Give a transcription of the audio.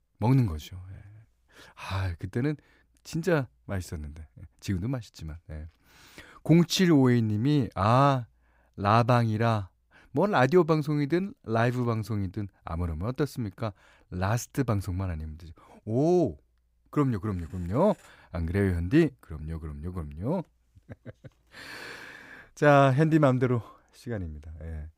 먹는 거죠. 예. 아, 그때는 진짜 맛있었는데. 지금도 맛있지만, 예. 0 7 5 1 님이, 아, 라방이라, 뭔뭐 라디오 방송이든, 라이브 방송이든, 아무러면 어떻습니까? 라스트 방송만 아니면 되죠. 오, 그럼요, 그럼요, 그럼요. 안 그래요, 현디? 그럼요, 그럼요, 그럼요. 자, 현디 마음대로. 시간입니다. 예.